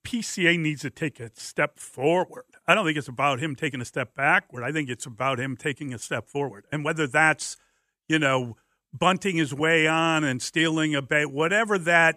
PCA needs to take a step forward. I don't think it's about him taking a step backward. I think it's about him taking a step forward and whether that's, you know, bunting his way on and stealing a base, whatever that